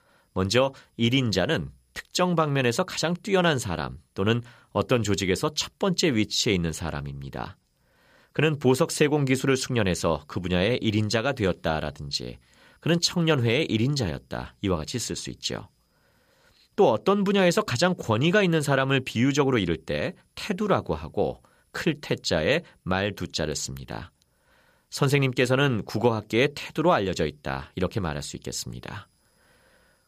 먼저, 1인자는 특정 방면에서 가장 뛰어난 사람 또는 어떤 조직에서 첫 번째 위치에 있는 사람입니다. 그는 보석 세공 기술을 숙련해서 그 분야의 1인자가 되었다라든지, 그는 청년회의 1인자였다. 이와 같이 쓸수 있죠. 또 어떤 분야에서 가장 권위가 있는 사람을 비유적으로 이룰 때, 태두라고 하고, 클태 자에 말두 자를 씁니다. 선생님께서는 국어 학계의 태도로 알려져 있다 이렇게 말할 수 있겠습니다.